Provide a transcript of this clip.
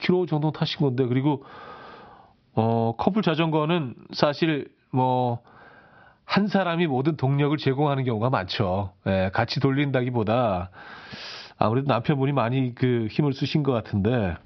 60키로 정도 타신 건데. 그리고, 어, 커플 자전거는 사실 뭐, 한 사람이 모든 동력을 제공하는 경우가 많죠. 예, 같이 돌린다기보다, 아무래도 남편분이 많이 그 힘을 쓰신 것 같은데,